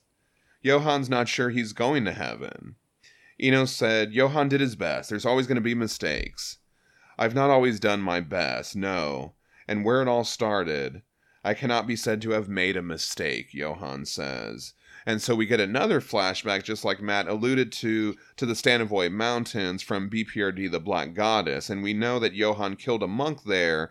Johan's not sure he's going to heaven. Enos said, Johan did his best. There's always gonna be mistakes. I've not always done my best, no and where it all started i cannot be said to have made a mistake johan says and so we get another flashback just like matt alluded to to the stanovoy mountains from bprd the black goddess and we know that johan killed a monk there